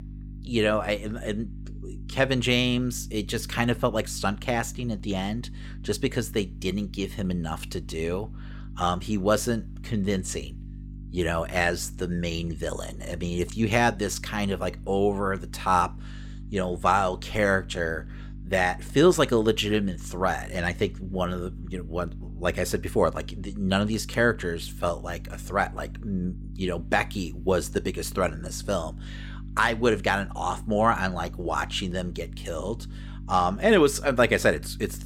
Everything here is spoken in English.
you know i and, and kevin james it just kind of felt like stunt casting at the end just because they didn't give him enough to do um he wasn't convincing you know as the main villain i mean if you had this kind of like over the top you know vile character that feels like a legitimate threat and i think one of the you know one like i said before like th- none of these characters felt like a threat like n- you know becky was the biggest threat in this film i would have gotten off more on like watching them get killed um and it was like i said it's it's